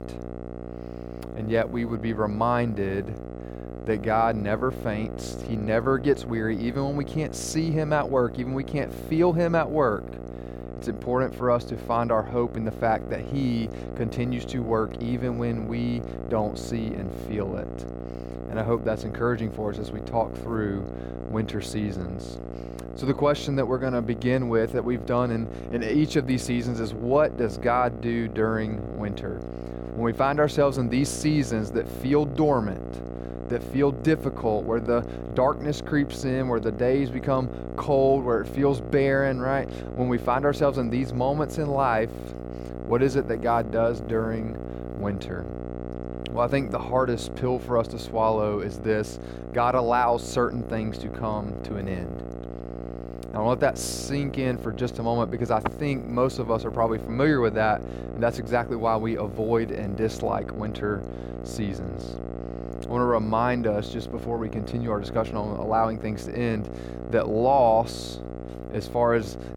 and yet we would be reminded that God never faints, He never gets weary, even when we can't see Him at work, even when we can't feel Him at work, it's important for us to find our hope in the fact that He continues to work even when we don't see and feel it. And I hope that's encouraging for us as we talk through winter seasons. So the question that we're gonna begin with that we've done in, in each of these seasons is what does God do during winter? When we find ourselves in these seasons that feel dormant that feel difficult where the darkness creeps in where the days become cold where it feels barren right when we find ourselves in these moments in life what is it that god does during winter well i think the hardest pill for us to swallow is this god allows certain things to come to an end i want that sink in for just a moment because i think most of us are probably familiar with that and that's exactly why we avoid and dislike winter seasons I want to remind us just before we continue our discussion on allowing things to end that loss, as far as